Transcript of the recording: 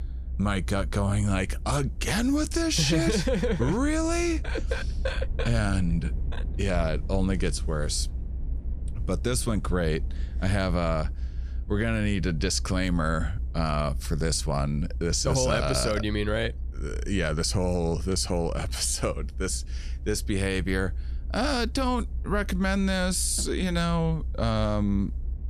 no. my gut going like again with this shit, really. And yeah, it only gets worse. But this went great. I have a we're gonna need a disclaimer uh, for this one. This the is whole a, episode, you mean, right? Uh, yeah, this whole this whole episode this this behavior. Uh, don't recommend this, you know. Um,